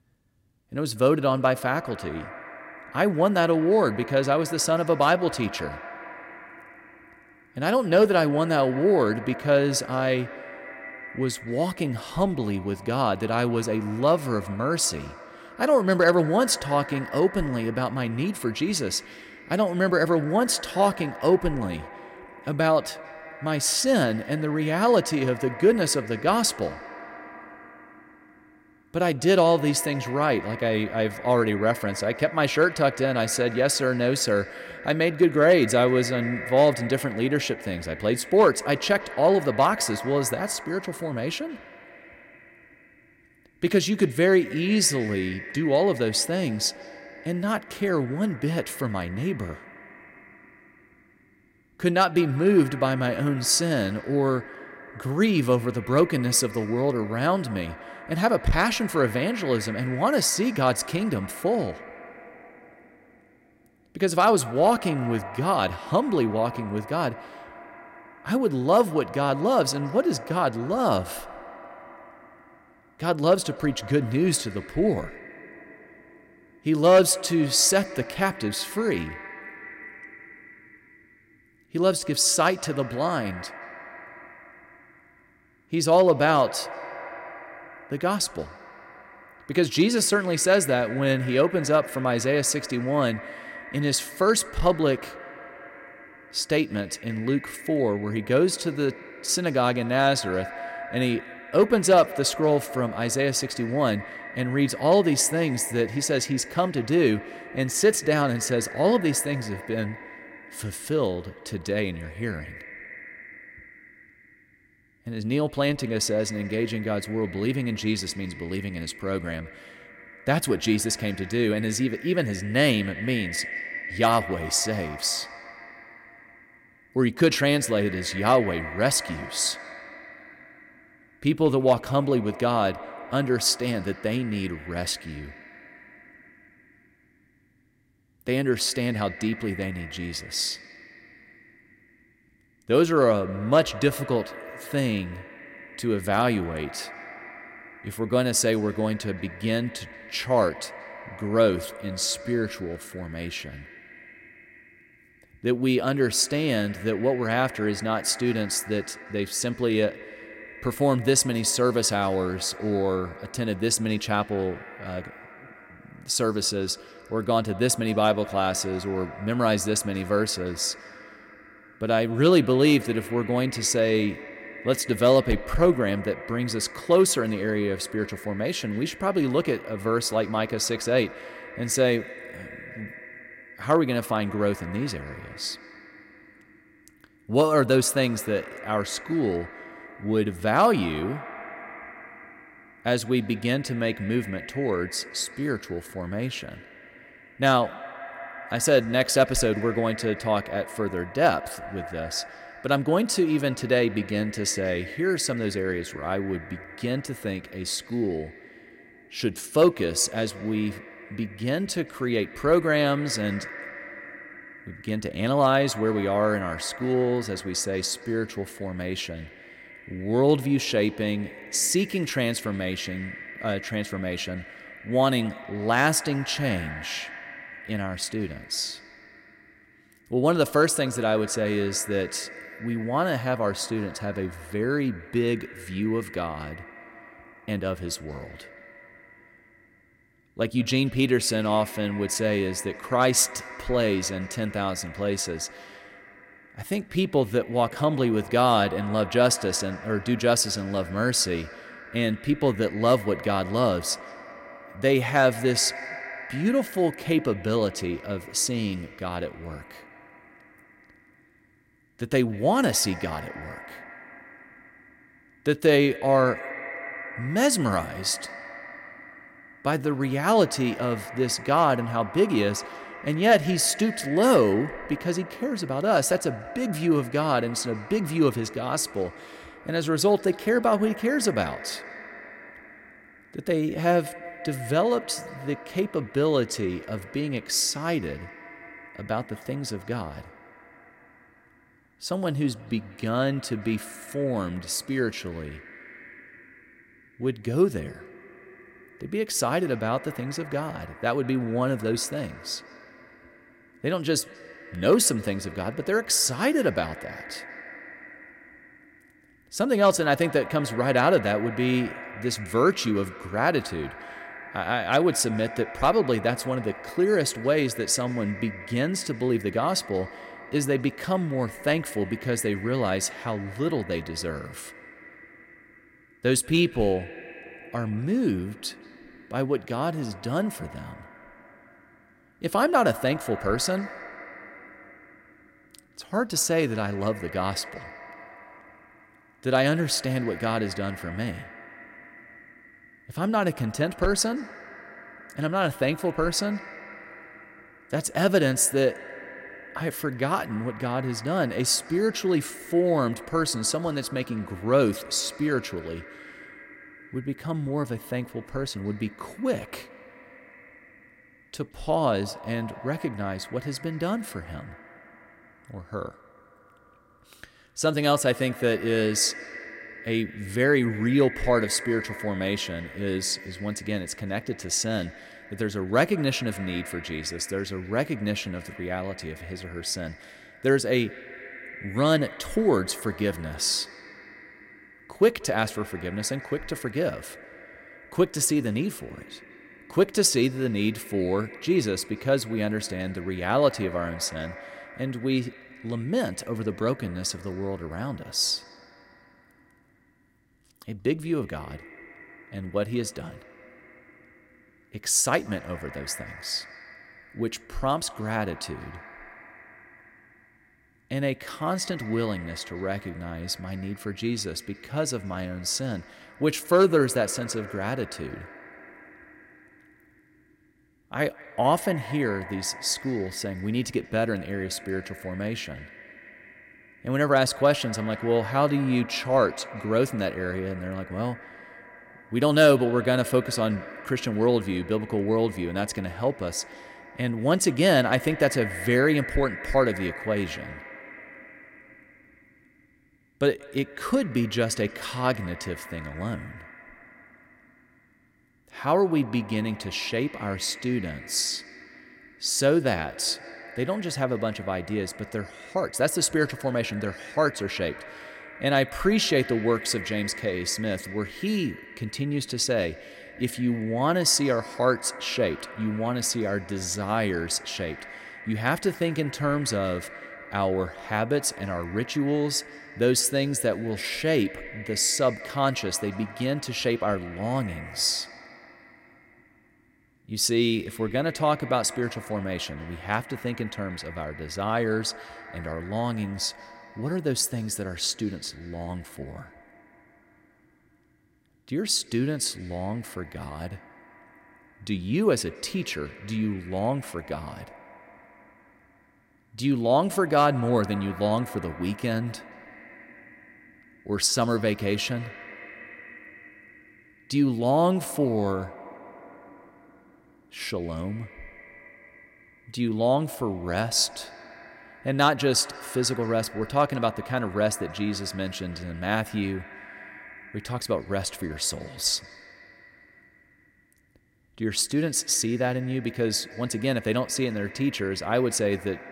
and it was voted on by faculty i won that award because i was the son of a bible teacher and i don't know that i won that award because i was walking humbly with god that i was a lover of mercy i don't remember ever once talking openly about my need for jesus i don't remember ever once talking openly about my sin and the reality of the goodness of the gospel. But I did all these things right, like I, I've already referenced. I kept my shirt tucked in. I said, Yes, sir, no, sir. I made good grades. I was involved in different leadership things. I played sports. I checked all of the boxes. Well, is that spiritual formation? Because you could very easily do all of those things and not care one bit for my neighbor. Could not be moved by my own sin or grieve over the brokenness of the world around me and have a passion for evangelism and want to see God's kingdom full. Because if I was walking with God, humbly walking with God, I would love what God loves. And what does God love? God loves to preach good news to the poor, He loves to set the captives free. He loves to give sight to the blind. He's all about the gospel. Because Jesus certainly says that when he opens up from Isaiah 61 in his first public statement in Luke 4, where he goes to the synagogue in Nazareth and he opens up the scroll from Isaiah 61 and reads all these things that he says he's come to do and sits down and says, All of these things have been. Fulfilled today in your hearing. And as Neil Plantinga says in Engaging God's World, believing in Jesus means believing in his program. That's what Jesus came to do. And his, even his name means Yahweh saves. Or you could translate it as Yahweh rescues. People that walk humbly with God understand that they need rescue they understand how deeply they need jesus those are a much difficult thing to evaluate if we're going to say we're going to begin to chart growth in spiritual formation that we understand that what we're after is not students that they've simply uh, performed this many service hours or attended this many chapel uh, services or gone to this many bible classes or memorized this many verses but i really believe that if we're going to say let's develop a program that brings us closer in the area of spiritual formation we should probably look at a verse like micah 6:8 and say how are we going to find growth in these areas what are those things that our school would value as we begin to make movement towards spiritual formation now, I said next episode we're going to talk at further depth with this, but I'm going to even today begin to say, here are some of those areas where I would begin to think a school should focus as we begin to create programs and we begin to analyze where we are in our schools, as we say, spiritual formation, worldview shaping, seeking transformation, uh, transformation, wanting lasting change. In our students? Well, one of the first things that I would say is that we want to have our students have a very big view of God and of His world. Like Eugene Peterson often would say, is that Christ plays in 10,000 places. I think people that walk humbly with God and love justice and, or do justice and love mercy, and people that love what God loves, they have this. Beautiful capability of seeing God at work. That they want to see God at work. That they are mesmerized by the reality of this God and how big he is. And yet he's stooped low because he cares about us. That's a big view of God and it's a big view of his gospel. And as a result, they care about what he cares about. That they have. Developed the capability of being excited about the things of God. Someone who's begun to be formed spiritually would go there. They'd be excited about the things of God. That would be one of those things. They don't just know some things of God, but they're excited about that. Something else, and I think that comes right out of that, would be this virtue of gratitude i would submit that probably that's one of the clearest ways that someone begins to believe the gospel is they become more thankful because they realize how little they deserve those people are moved by what god has done for them. if i'm not a thankful person it's hard to say that i love the gospel that i understand what god has done for me. If I'm not a content person and I'm not a thankful person, that's evidence that I have forgotten what God has done. A spiritually formed person, someone that's making growth spiritually, would become more of a thankful person, would be quick to pause and recognize what has been done for him or her. Something else I think that is. A very real part of spiritual formation is, is once again, it's connected to sin. That there's a recognition of need for Jesus. There's a recognition of the reality of his or her sin. There's a run towards forgiveness quick to ask for forgiveness and quick to forgive, quick to see the need for it, quick to see the need for Jesus because we understand the reality of our own sin and we lament over the brokenness of the world around us. A big view of God and what He has done, excitement over those things, which prompts gratitude, and a constant willingness to recognize my need for Jesus because of my own sin, which furthers that sense of gratitude. I often hear these schools saying we need to get better in the area of spiritual formation and whenever I ask questions I'm like well how do you chart growth in that area and they're like well we don't know but we're going to focus on christian worldview biblical worldview and that's going to help us and once again I think that's a very important part of the equation but it could be just a cognitive thing alone how are we beginning to shape our students so that they don't just have a bunch of ideas, but their hearts. That's the spiritual formation. Their hearts are shaped. And I appreciate the works of James K. A. Smith, where he continues to say if you want to see our hearts shaped, you want to see our desires shaped. You have to think in terms of our habits and our rituals, those things that will shape the subconscious. They begin to shape our longings. You see, if we're going to talk about spiritual formation, we have to think in terms of our desires and our longings. What are those things that our students long for? Do your students long for God? Do you as a teacher, do you long for God? Do you long for God more than you long for the weekend or summer vacation? Do you long for Shalom? Do you long for rest? And not just physical rest, but we're talking about the kind of rest that Jesus mentioned in Matthew, where he talks about rest for your souls. Do your students see that in you? Because once again, if they don't see it in their teachers, I would say that